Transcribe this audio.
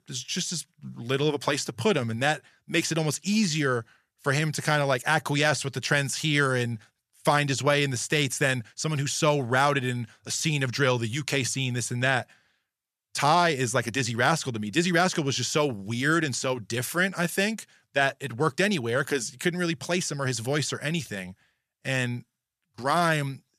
there's just as little of a place to put him. And that makes it almost easier for him to kind of like acquiesce with the trends here and find his way in the States than someone who's so routed in a scene of drill, the UK scene, this and that ty is like a dizzy rascal to me dizzy rascal was just so weird and so different i think that it worked anywhere because you couldn't really place him or his voice or anything and grime